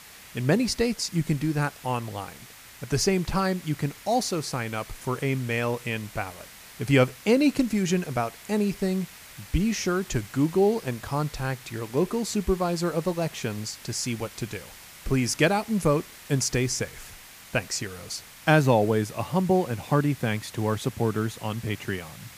In many states, you can do that online. At the same time, you can also sign up for a mail in ballot. If you have any confusion about anything, be sure to Google and contact your local supervisor of elections to see what to do. Please get out and vote and stay safe. Thanks, Heroes. As always, a humble and hearty thanks to our supporters on Patreon.